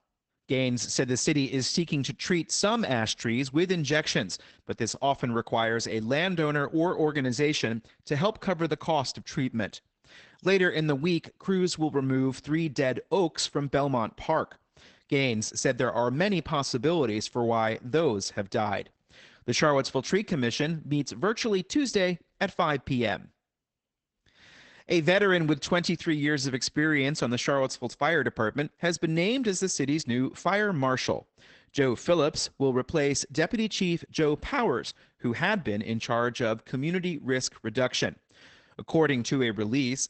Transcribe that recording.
Gaines said the city is seeking to treat some ash trees with injections, but this often requires a landowner or organization to help cover the cost of treatment. Later in the week, crews will remove three dead oaks from Belmont Park. Gaines said there are many possibilities for why those have died. The Charlottesville Tree Commission meets virtually Tuesday at 5 p.m. A veteran with 23 years of experience on the Charlottesville Fire Department has been named as the city's new fire marshal. Joe Phillips will replace Deputy Chief Joe Powers, who had been in charge of community risk reduction. According to a release,